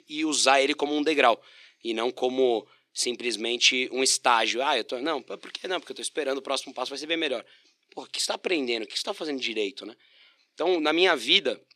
e usar ele como um degrau e não como simplesmente um estágio ah eu tô não por que não porque eu tô esperando o próximo passo vai ser bem melhor Porra, que você está aprendendo o que você está fazendo direito né então na minha vida